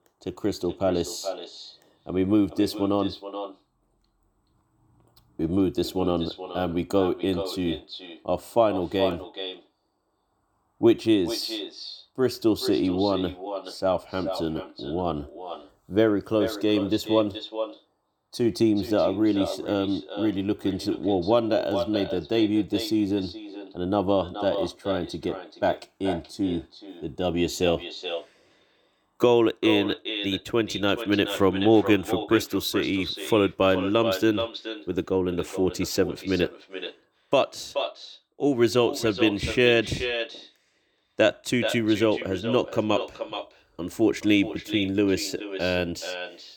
to Crystal Palace. And we move this one on. We move this one on, and we go into our final game, which is Bristol City one, Southampton one. Very close game this one. Two teams that are really, um, really looking to well, one that has made their debut this season, and another that is trying to get back into the WSL. Goal in. The 29th minute from Morgan for Bristol City, followed by Lumsden with a goal in the 47th minute. But all results have been shared. That 2 2 result has not come up, unfortunately, between Lewis and